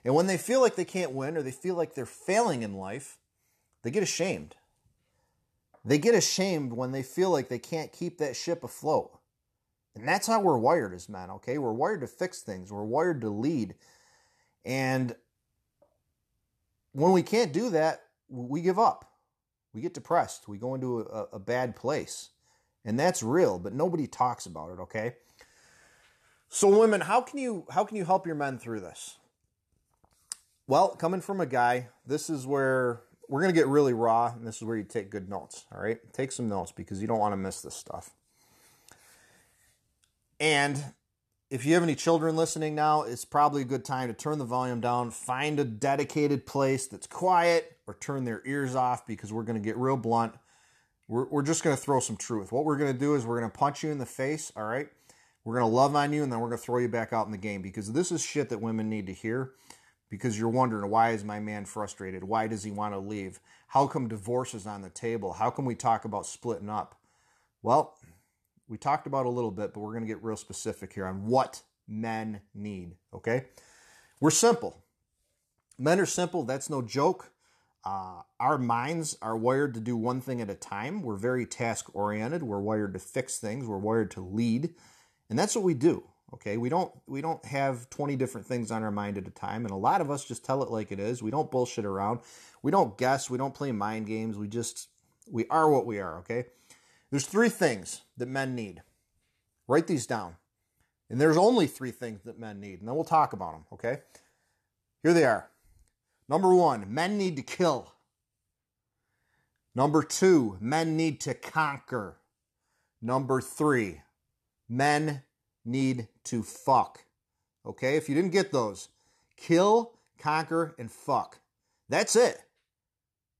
And when they feel like they can't win or they feel like they're failing in life, they get ashamed. They get ashamed when they feel like they can't keep that ship afloat and that's how we're wired as men okay we're wired to fix things we're wired to lead and when we can't do that we give up we get depressed we go into a, a bad place and that's real but nobody talks about it okay so women how can you how can you help your men through this well coming from a guy this is where we're going to get really raw and this is where you take good notes all right take some notes because you don't want to miss this stuff and if you have any children listening now, it's probably a good time to turn the volume down find a dedicated place that's quiet or turn their ears off because we're gonna get real blunt. We're, we're just gonna throw some truth. What we're gonna do is we're gonna punch you in the face all right We're gonna love on you and then we're gonna throw you back out in the game because this is shit that women need to hear because you're wondering why is my man frustrated? Why does he want to leave? How come divorce is on the table? How can we talk about splitting up? Well, we talked about a little bit but we're going to get real specific here on what men need okay we're simple men are simple that's no joke uh, our minds are wired to do one thing at a time we're very task oriented we're wired to fix things we're wired to lead and that's what we do okay we don't we don't have 20 different things on our mind at a time and a lot of us just tell it like it is we don't bullshit around we don't guess we don't play mind games we just we are what we are okay there's three things that men need. Write these down. And there's only three things that men need. And then we'll talk about them, okay? Here they are. Number one, men need to kill. Number two, men need to conquer. Number three, men need to fuck. Okay? If you didn't get those, kill, conquer, and fuck. That's it.